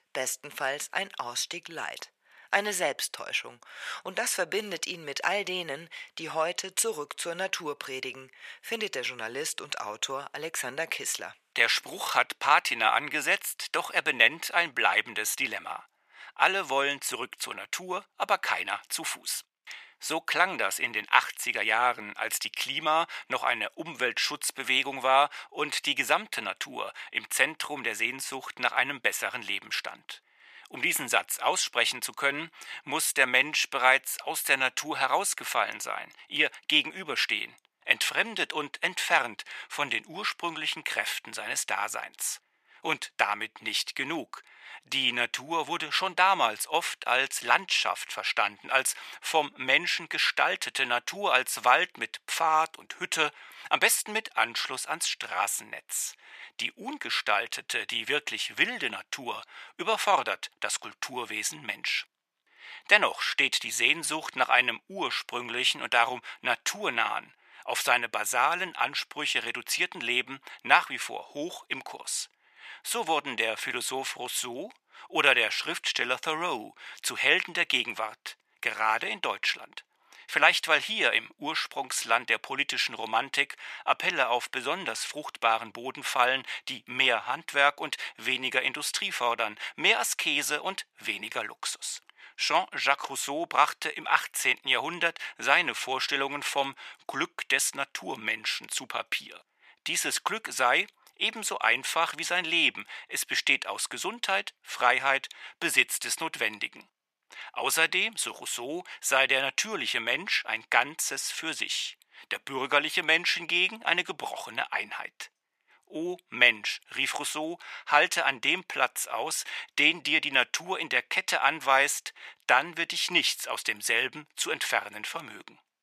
bestenfalls ein Ausstieg Leid, eine Selbsttäuschung, und das verbindet ihn mit all denen, die heute zurück zur Natur predigen, findet der Journalist und Autor Alexander Kissler. Der Spruch hat Patina angesetzt, doch er benennt ein bleibendes Dilemma. Alle wollen zurück zur Natur, aber keiner zu Fuß. So klang das in den 80er Jahren, als die Klima-Noch eine Umweltschutzbewegung war und die gesamte Natur im Zentrum der Sehnsucht nach einem besseren Leben stand. Um diesen Satz aussprechen zu können, muss der Mensch bereits aus der Natur herausgefallen sein, ihr gegenüberstehen, entfremdet und entfernt von den ursprünglichen Kräften seines Daseins. Und damit nicht genug. Die Natur wurde schon damals oft als Landschaft verstanden, als vom Menschen gestaltete Natur, als Wald mit Pfad und Hütte, am besten mit Anschluss ans Straßennetz. Die ungestaltete, die wirklich wilde Natur überfordert das Kulturwesen Mensch. Dennoch steht die Sehnsucht nach einem ursprünglichen und darum naturnahen, auf seine basalen Ansprüche reduzierten Leben nach wie vor hoch im Kurs. So wurden der Philosoph Rousseau oder der Schriftsteller Thoreau zu Helden der Gegenwart, gerade in Deutschland. Vielleicht, weil hier im Ursprungsland der politischen Romantik Appelle auf besonders fruchtbaren Boden fallen, die mehr Handwerk und weniger Industrie fordern, mehr Askese und weniger Luxus. Jean-Jacques Rousseau brachte im 18. Jahrhundert seine Vorstellungen vom Glück des Naturmenschen zu Papier. Dieses Glück sei ebenso einfach wie sein Leben, es besteht aus Gesundheit, Freiheit, Besitz des Notwendigen. Außerdem, so Rousseau, sei der natürliche Mensch ein Ganzes für sich, der bürgerliche Mensch hingegen eine gebrochene Einheit. O oh Mensch, rief Rousseau, halte an dem Platz aus, den dir die Natur in der Kette anweist, dann wird dich nichts aus demselben zu entfernen vermögen.